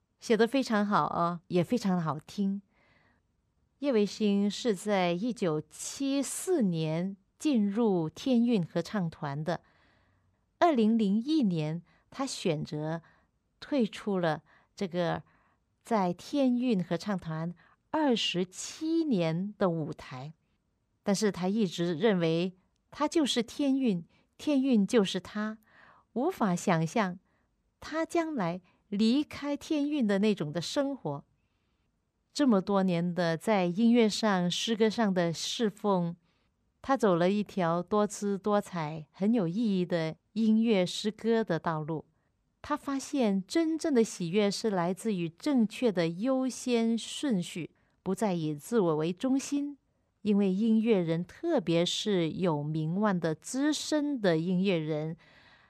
写的非常好哦，也非常好听。叶维新是在一九七四年进入天韵合唱团的，二零零一年他选择退出了这个。在天韵合唱团二十七年的舞台，但是他一直认为他就是天韵，天韵就是他，无法想象他将来离开天韵的那种的生活。这么多年的在音乐上、诗歌上的侍奉，他走了一条多姿多彩、很有意义的音乐诗歌的道路。他发现，真正的喜悦是来自于正确的优先顺序，不再以自我为中心。因为音乐人，特别是有名望的资深的音乐人